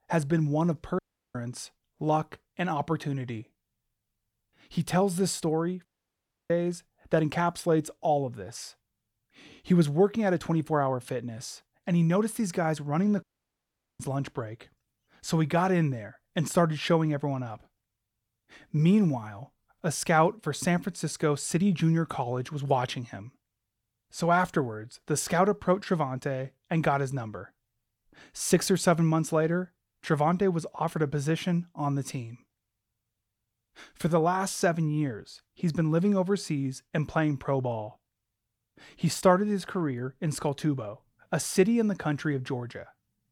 has been one of perseverance luck and opportunity he tells this story from days that encapsulates all of this he was working at a 24 hour fitness and he noticed these guys running the his lunch break so he got in there and started showing everyone up meanwhile a scout for san francisco city junior college was watching him so afterwards the scout approached travante and got his number six or seven months later travante was offered a position on the team for the last seven years he's been living overseas and playing pro ball. he started his career in Scultubo, a city in the country of georgia